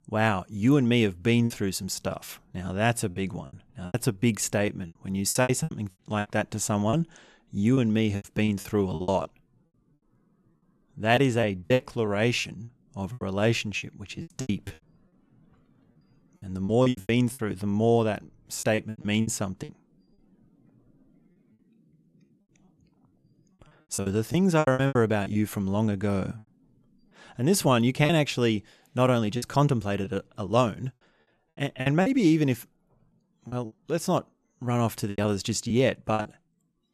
Wow, you and me have been through some stuff. Now that's a big one. Now that's a big statement. When you say something like that to someone, you and me have been through a lot. That is a declaration of a relationship which is deep. And the more you've been through, the more that statement means something. So the things I remember about you from long ago. And this one, you can actually. Not only just contemplate it alone, and maybe even if well, let's not run off to the others just yet, but